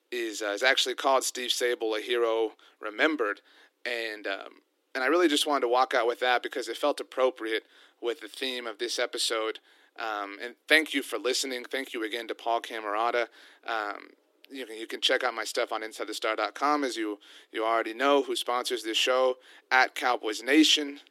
is uh, it's actually called Steve Sable, a Hero Remembered. And, um, and I really just wanted to walk out with that because it felt appropriate with the theme of this episode. Um, and thank you for listening. Thank you again to Paul Camerata. Um, you can you can check out my stuff on insidethestar.com as you, you already know who sponsors this show at Cowboys Nation